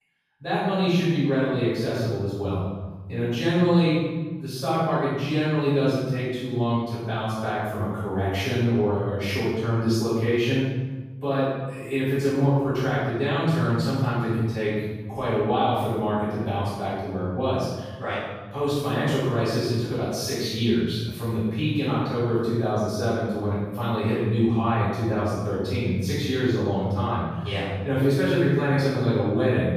that money should be readily accessible as well. You know, generally the stock market generally doesn't take too long to bounce back from a correction or, or a short-term dislocation but if it's a more protracted downturn sometimes it can take quite a while for the market to bounce back to where it was right post financial crisis it took about 6 years from the peak in October of 2007 to when it finally hit a new high in 2013 i mean 6 years is a long time yeah you know if you especially if you're planning something like a wedding